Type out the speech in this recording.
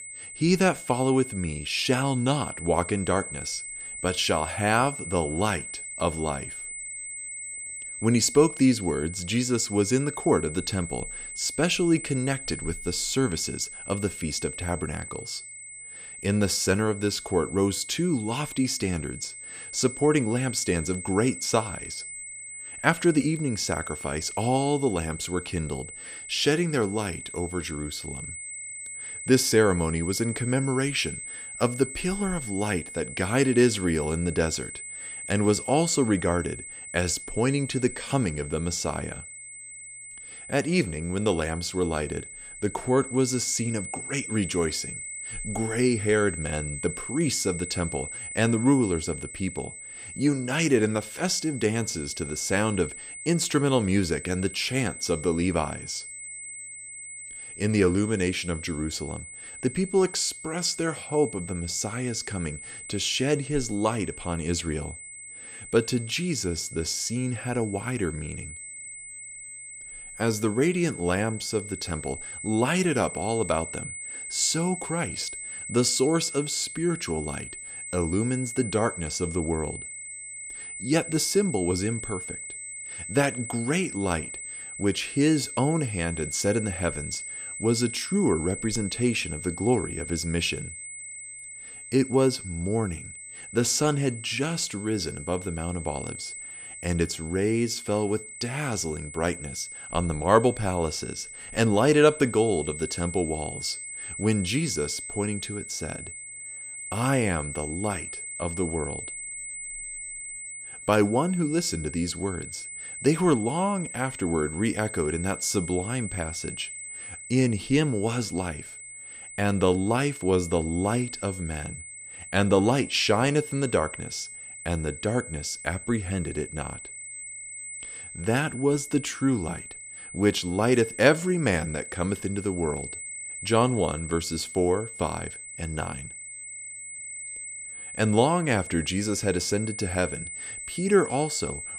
He that followeth me shall not walk in darkness, but shall have the light of life. When he spoke these words, Jesus was in the court of the temple, specially connected with the services of the Feast of Tabernacles. In the center of this court rose two lofty standards, supporting lampstands of great size. After the evening sacrifice, all the lamps were kindled, shedding their light over Jerusalem. This ceremony was in commemoration of the pillar of light that guided Israel in the desert, and was also regarded as pointing to the coming of the Messiah. At evening, when the lamps were lighted, the court was a scene of great rejoicing. Gray haired men, the priests of the temple, and the rulers of the people, united in the festive dances to the sound of instrumental music and the chants of the Levites. In the illumination of Jerusalem, the people expressed their hope of the Messiah's coming to shed his light upon Israel. But to Jesus, the scene had a wider meaning. As the radiant lamps of the temple lighted up all about them, so Christ, the source of spiritual light, illumines the darkness of the world. Yet the symbol was imperfect. That great light which his own hand had set in the heavens was a truer representation of the glory of his mission. It was morning. The sun had just risen above the Mount of Olives, and its rays fell with dazzling brightness on the marble palaces and lighted up the gold of the temple walls. When Jesus, pointing to it, said, I am the light of the world. By one who listened to these words, they were long afterward re echoed in that sublime passage, In him was life, and the life was the light of men, and the light shineth in the darkness, and the darkness apprehended it not. That was the true light, which lighteth every man that cometh into the world. John 1, verses 4, 5, and 9. And long after Jesus had ascended to heaven, Peter also,